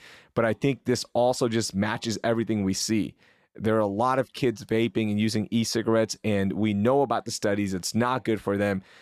but I think this also just matches everything we see there are a lot of kids vaping and using e-cigarettes and we know about the studies it's not good for them